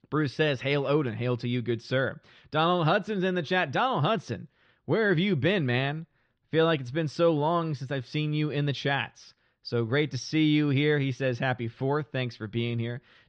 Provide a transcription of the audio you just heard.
Bruce says Hail Odin, hail to you good sir. Donald Hudson's in the chat, Donald Hudson. Where have you been, man? I feel like it's been so long since I've seen you in the chats. So great to see you here. He says happy fourth, thanks for being here.